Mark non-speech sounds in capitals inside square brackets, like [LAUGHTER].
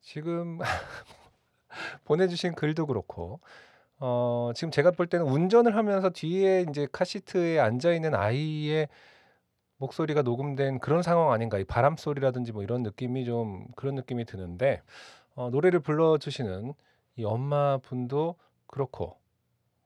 지금 [LAUGHS] 보내주신 글도 그렇고, 어, 지금 제가 볼 때는 운전을 하면서 뒤에 이제 카시트에 앉아 있는 아이의 목소리가 녹음된 그런 상황 아닌가, 바람소리라든지 뭐 이런 느낌이 좀 그런 느낌이 드는데, 어, 노래를 불러주시는 이 엄마 분도 그렇고,